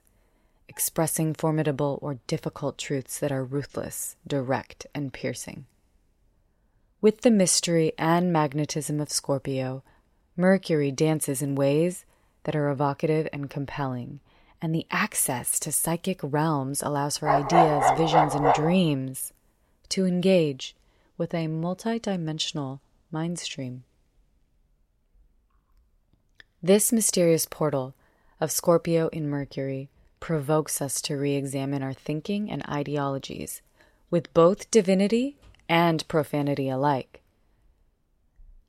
Expressing formidable or difficult truths that are ruthless, direct, and piercing. With the mystery and magnetism of Scorpio, Mercury dances in ways that are evocative and compelling, and the access to psychic realms allows for ideas, visions, and dreams to engage with a multi dimensional mind stream. This mysterious portal of Scorpio in Mercury. Provokes us to re examine our thinking and ideologies with both divinity and profanity alike.